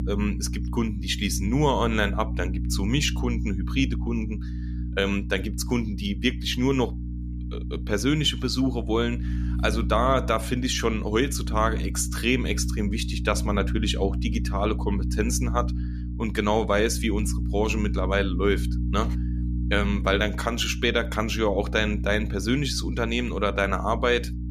es gibt Kunden, die schließen nur online ab. Dann gibt es so Mischkunden, hybride Kunden. Ähm, dann gibt es Kunden, die wirklich nur noch äh, persönliche Besuche wollen. Also da, da finde ich schon heutzutage extrem, extrem wichtig, dass man natürlich auch digitale Kompetenzen hat und genau weiß, wie unsere Branche mittlerweile läuft. Ne? Ähm, weil dann kannst du später, kannst du ja auch dein dein persönliches Unternehmen oder deine Arbeit